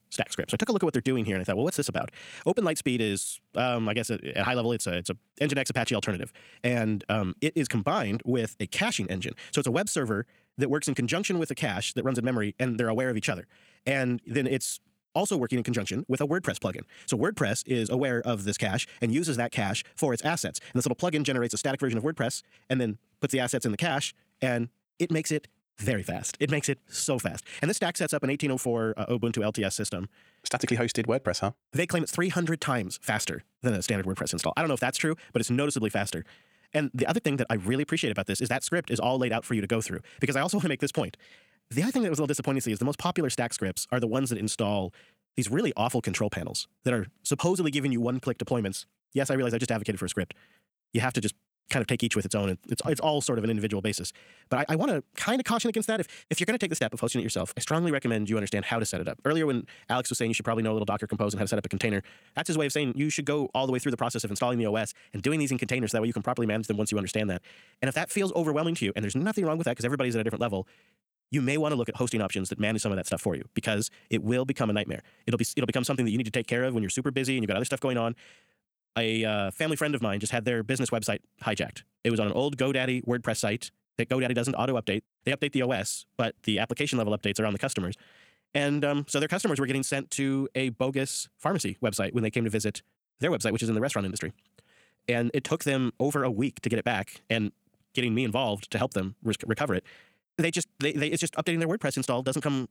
stack script so i took a look at what they're doing here and i thought well what's this about open lightspeed is um, i guess at high level it's a it's a nginx apache alternative and um, it is combined with a caching engine so it's a web server that works in conjunction with a cache that runs in memory and they're aware of each other and then it's also, working in conjunction with a WordPress plugin. So, WordPress is aware of this cache and uses that cache for its assets. And this little plugin generates a static version of WordPress and then puts the assets in the cache and it makes it very fast. It makes it so fast. And this stack sets up an 18.04 uh, Ubuntu LTS system. Statically hosted WordPress, huh? They claim it's 300 times faster. Than a standard WordPress install. I don't know if that's true, but it's noticeably faster. And the other thing that I really appreciate about this is that script is all laid out for you to go through. Because I also want to make this point. The other thing that was a little disappointing to see is the most popular stack scripts are the ones that install these really awful control panels that are supposedly giving you one click deployments. Yes, I realize I just advocated for a script. You have to just. Kind of take each with its own. And it's it's all sort of an individual basis. but I, I want to kind of caution against that if if you're going to take the step of hosting it yourself, I strongly recommend you understand how to set it up. Earlier when Alex was saying you should probably know a little Docker compose and how to set up a container, that's his way of saying you should go all the way through the process of installing the OS and doing these in containers so that way you can properly manage them once you understand that. And if that feels overwhelming to you and there's nothing wrong with that because everybody's at a different level, you may want to look at hosting options that manage some of that stuff for you, because it will become a nightmare. it'll be It'll become something that you need to take care of when you're super busy and you've got other stuff going on. A uh, family friend of mine just had their business website hijacked. It was on an old GoDaddy WordPress site that GoDaddy doesn't auto update. They update the OS, but the application level updates are on the customers and um, so their customers were getting sent to a bogus pharmacy website when they came to visit their website which is in the restaurant industry and it took them over a week to get it back and getting me involved to help them re- recover it they just, they, they, it's just updating their wordpress install doesn't come